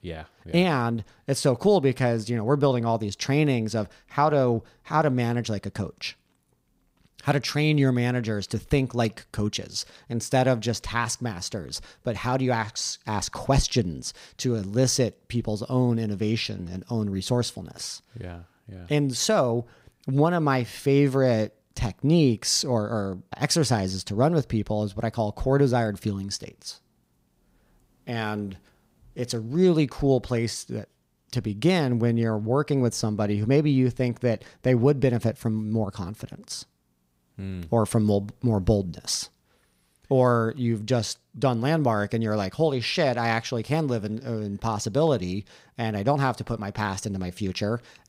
yeah, yeah. and it's so cool because you know we're building all these trainings of how to how to manage like a coach how to train your managers to think like coaches instead of just taskmasters but how do you ask, ask questions to elicit people's own innovation and own resourcefulness yeah yeah and so one of my favorite techniques or, or exercises to run with people is what i call core desired feeling states and it's a really cool place that, to begin when you're working with somebody who maybe you think that they would benefit from more confidence Mm. Or from more boldness, or you've just done landmark and you're like, "Holy shit, I actually can live in, in possibility, and I don't have to put my past into my future,